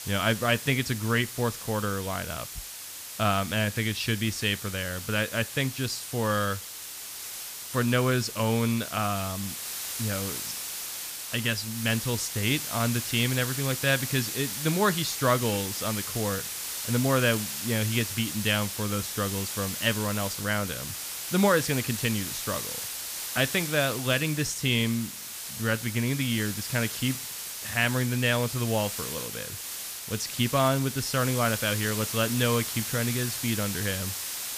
You know, I, I think it's a great fourth quarter lineup, um, and I think it should be safer there. But I, I think just for for Noah's own um, you know. I guess mental state on the team and everything like that. Because it, the more he struggles on the court, and the more that you know he gets beaten down for those struggles from everyone else around him, the more it's going to continue to struggle. I think that letting this team throughout the beginning of the year just kind of keep hammering the nail into the wall for a little bit. Let's keep on with the starting lineup out here. Let's let Noah keep trying to get his feet under him.